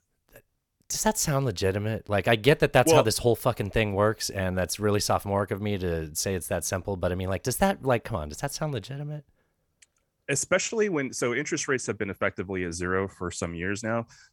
Does that sound legitimate? Like, I get that that's well, how this whole fucking thing works, and that's really sophomoric of me to say it's that simple, but I mean, like, does that, like, come on, does that sound legitimate? Especially when, so interest rates have been effectively a zero for some years now.